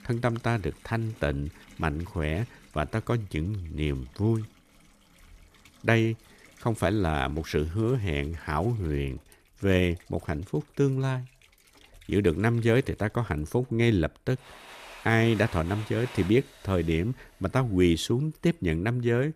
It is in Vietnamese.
Thân tâm ta được thanh tịnh, mạnh khỏe và ta có những niềm vui. Đây không phải là một sự hứa hẹn hảo huyền, về một hạnh phúc tương lai. Giữ được năm giới thì ta có hạnh phúc ngay lập tức. Ai đã thọ năm giới thì biết thời điểm mà ta quỳ xuống tiếp nhận năm giới